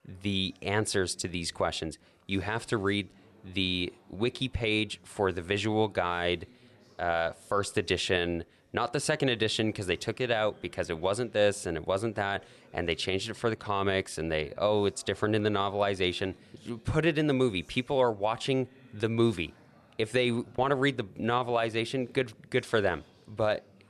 the answers to these questions, you have to read the wiki page for the visual guide, uh, first edition, not the second edition, because they took it out because it wasn't this and it wasn't that, and they changed it for the comics and they, oh, it's different in the novelization. Put it in the movie. People are watching the movie if they want to read the novelization good, good for them but